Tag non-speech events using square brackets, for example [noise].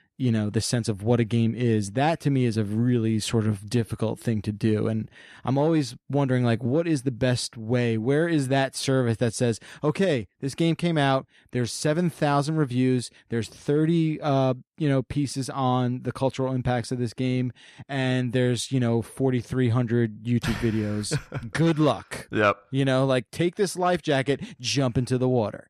you know the sense of what a game is that to me is a really sort of difficult thing to do and i'm always wondering like what is the best way where is that service that says okay this game came out there's 7000 reviews there's 30 uh you know pieces on the cultural impacts of this game and there's you know 4300 youtube videos [laughs] good luck yep you know like take this life jacket jump into the water